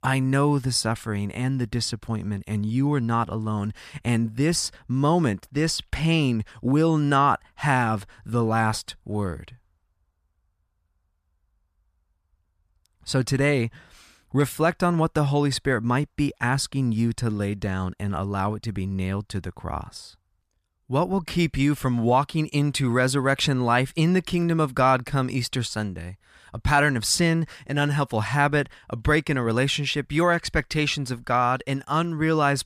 I know the suffering and the disappointment, and you are not alone. And this moment, this pain, will not have the last word. So today, reflect on what the Holy Spirit might be asking you to lay down and allow it to be nailed to the cross. What will keep you from walking into resurrection life in the kingdom of God come Easter Sunday? A pattern of sin, an unhelpful habit, a break in a relationship, your expectations of God, an